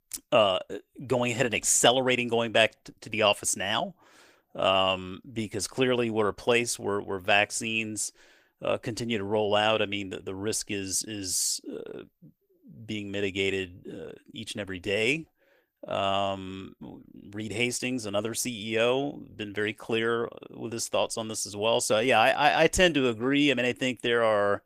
going ahead and accelerating going back t- to the office now. Um, because clearly we're a place where, where vaccines uh, continue to roll out. I mean the, the risk is is uh, being mitigated uh, each and every day um reed hastings another ceo been very clear with his thoughts on this as well so yeah i i tend to agree i mean i think there are uh,